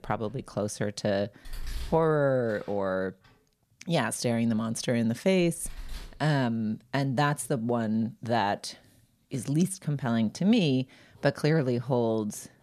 probably closer to horror or yeah staring the monster in the face um, and that's the one that is least compelling to me but clearly holds